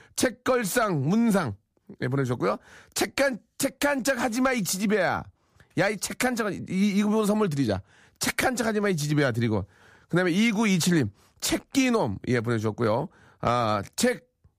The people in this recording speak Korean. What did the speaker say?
책걸상 문상 예, 보내주셨고요. 책한, 책한적 하지마이 지지배야. 야이 책한적은 이 부분 이, 이, 이 선물 드리자. 책한적 하지마이 지지배야 드리고. 그 다음에 2927님, 책기놈 예, 보내주셨고요. 아, 책